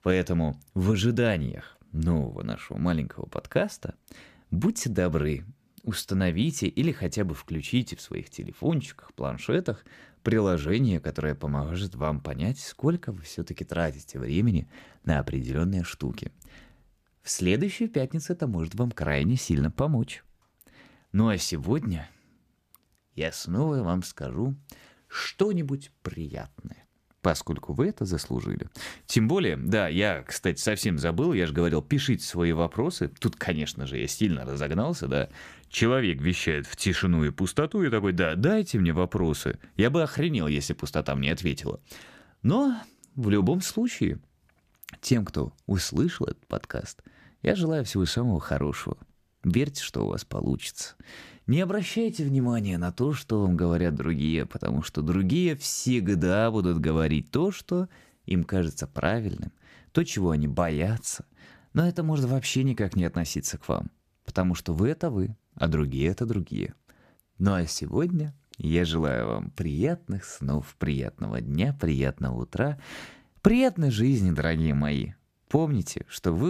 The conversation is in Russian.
Поэтому в ожиданиях нового нашего маленького подкаста. Будьте добры, установите или хотя бы включите в своих телефончиках, планшетах приложение, которое поможет вам понять, сколько вы все-таки тратите времени на определенные штуки. В следующую пятницу это может вам крайне сильно помочь. Ну а сегодня я снова вам скажу что-нибудь приятное поскольку вы это заслужили. Тем более, да, я, кстати, совсем забыл, я же говорил, пишите свои вопросы. Тут, конечно же, я сильно разогнался, да. Человек вещает в тишину и пустоту, и такой, да, дайте мне вопросы. Я бы охренел, если пустота мне ответила. Но в любом случае, тем, кто услышал этот подкаст, я желаю всего самого хорошего. Верьте, что у вас получится. Не обращайте внимания на то, что вам говорят другие, потому что другие всегда будут говорить то, что им кажется правильным, то, чего они боятся, но это может вообще никак не относиться к вам, потому что вы это вы, а другие это другие. Ну а сегодня я желаю вам приятных снов, приятного дня, приятного утра, приятной жизни, дорогие мои. Помните, что вы